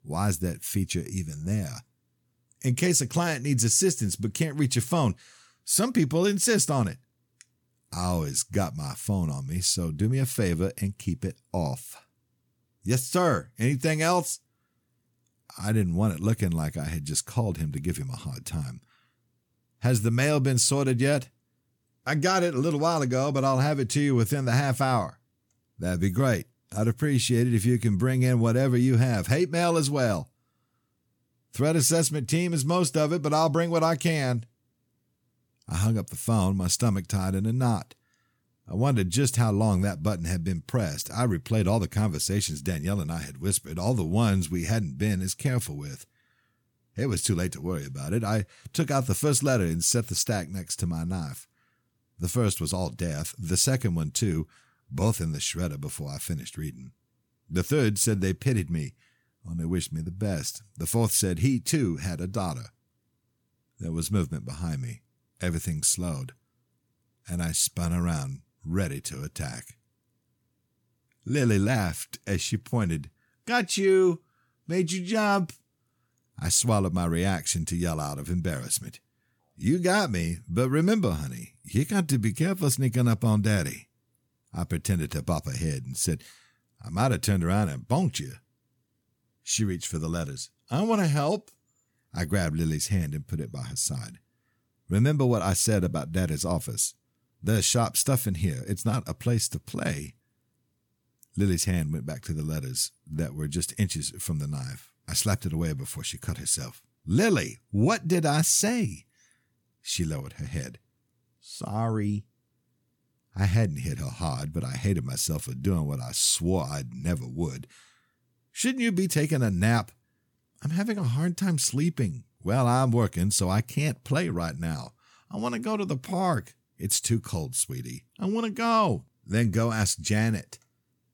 Why is that feature even there? In case a client needs assistance but can't reach a phone, some people insist on it. I always got my phone on me, so do me a favor and keep it off. Yes, sir. Anything else? I didn't want it looking like I had just called him to give him a hard time. Has the mail been sorted yet? I got it a little while ago, but I'll have it to you within the half hour. That'd be great. I'd appreciate it if you can bring in whatever you have. Hate mail as well. Threat assessment team is most of it, but I'll bring what I can. I hung up the phone, my stomach tied in a knot. I wondered just how long that button had been pressed. I replayed all the conversations Danielle and I had whispered, all the ones we hadn't been as careful with. It was too late to worry about it. I took out the first letter and set the stack next to my knife. The first was all death, the second one, too, both in the shredder before I finished reading. The third said they pitied me. Only wished me the best. The fourth said he, too, had a daughter. There was movement behind me. Everything slowed. And I spun around, ready to attack. Lily laughed as she pointed. Got you! Made you jump! I swallowed my reaction to yell out of embarrassment. You got me, but remember, honey, you got to be careful sneaking up on daddy. I pretended to bop her head and said, I might have turned around and bonked you she reached for the letters. "i want to help." i grabbed lily's hand and put it by her side. "remember what i said about daddy's office? there's sharp stuff in here. it's not a place to play." lily's hand went back to the letters that were just inches from the knife. i slapped it away before she cut herself. "lily, what did i say?" she lowered her head. "sorry." i hadn't hit her hard, but i hated myself for doing what i swore i'd never would shouldn't you be taking a nap i'm having a hard time sleeping well i'm working so i can't play right now i want to go to the park it's too cold sweetie i want to go then go ask janet.